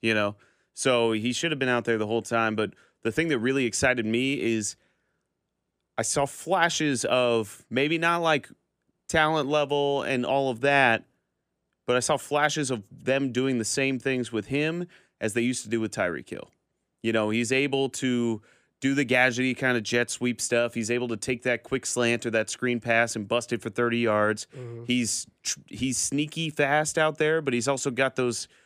you know? So he should have been out there the whole time, but the thing that really excited me is I saw flashes of maybe not like talent level and all of that, but I saw flashes of them doing the same things with him as they used to do with Tyreek Hill. You know, he's able to do the gadgety kind of jet sweep stuff. He's able to take that quick slant or that screen pass and bust it for 30 yards. Mm-hmm. He's he's sneaky fast out there, but he's also got those